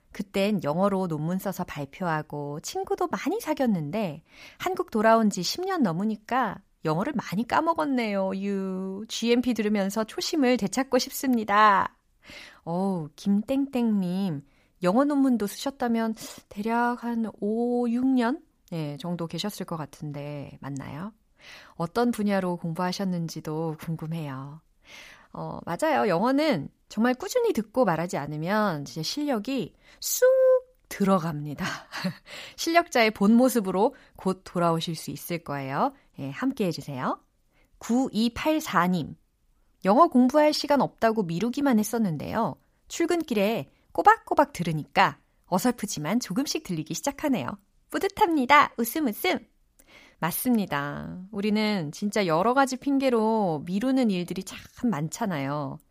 그땐 영어로 논문 써서 발표하고 친구도 많이 사귀었는데 한국 돌아온 지 10년 넘으니까 영어를 많이 까먹었네요, 유. GMP 들으면서 초심을 되찾고 싶습니다. 어우, 김땡땡님. 영어 논문도 쓰셨다면 대략 한 5, 6년? 예, 네, 정도 계셨을 것 같은데, 맞나요? 어떤 분야로 공부하셨는지도 궁금해요. 어, 맞아요. 영어는 정말 꾸준히 듣고 말하지 않으면 진짜 실력이 쑥 들어갑니다. 실력자의 본 모습으로 곧 돌아오실 수 있을 거예요. 예, 함께 해 주세요. 9284님. 영어 공부할 시간 없다고 미루기만 했었는데요. 출근길에 꼬박꼬박 들으니까 어설프지만 조금씩 들리기 시작하네요. 뿌듯합니다. 웃음 웃음. 맞습니다. 우리는 진짜 여러 가지 핑계로 미루는 일들이 참 많잖아요.